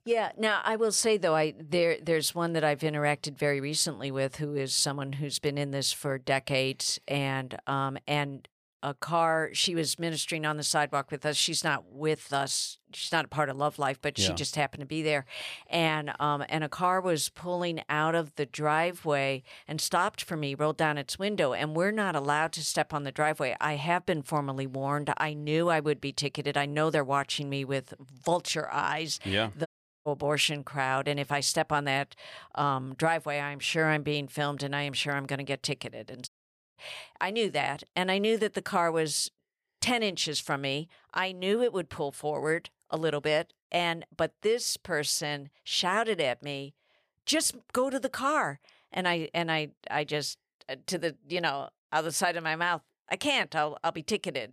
yeah now i will say though i there there's one that i've interacted very recently with who is someone who's been in this for decades and um and a car. She was ministering on the sidewalk with us. She's not with us. She's not a part of Love Life, but yeah. she just happened to be there. And um, and a car was pulling out of the driveway and stopped for me. Rolled down its window. And we're not allowed to step on the driveway. I have been formally warned. I knew I would be ticketed. I know they're watching me with vulture eyes. Yeah. The pro-abortion crowd. And if I step on that um, driveway, I'm sure I'm being filmed, and I am sure I'm going to get ticketed and I knew that, and I knew that the car car was 10 inches from me i knew it would pull forward a little bit and but this person shouted at me just go to the car and i and i i just to the you know other side of my mouth i can't i'll i'll be ticketed